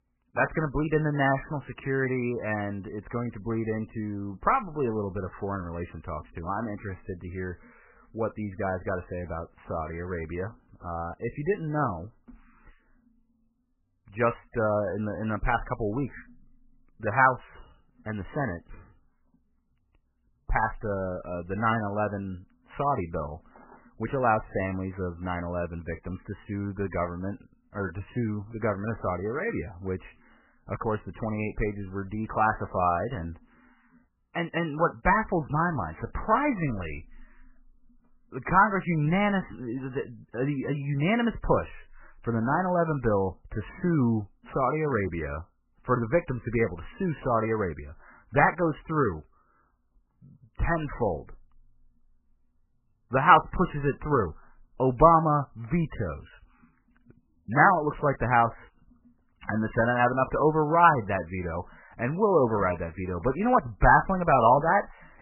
That's going to bleed into national security, and it's going to bleed into probably a little bit of foreign relation talks too. I'm interested to hear what these guys got to say about Saudi Arabia. Uh, if you didn't know, just uh, in the in the past couple of weeks, the House and the Senate passed a, a, the 9/11 Saudi bill, which allows families of 9/11 victims to sue the government. Or to sue the government of Saudi Arabia, which, of course, the 28 pages were declassified and and, and what baffles my mind, surprisingly, the Congress unanimous, the, the, a, a unanimous push for the 9/11 bill to sue Saudi Arabia, for the victims to be able to sue Saudi Arabia. That goes through tenfold. The House pushes it through. Obama vetoes. Now it looks like the House and the Senate have enough to override that veto and will override that veto. But you know what's baffling about all that